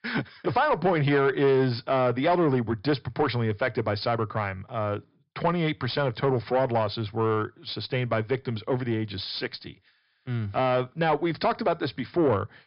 the final point here is uh, the elderly were disproportionately affected by cybercrime. Uh, 28% of total fraud losses were sustained by victims over the age of 60. Mm. Uh, now, we've talked about this before.